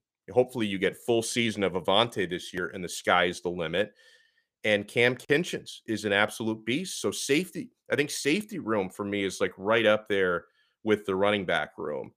Hopefully, you get full season of Avante this year, and the sky is the limit and cam kent's is an absolute beast so safety i think safety room for me is like right up there with the running back room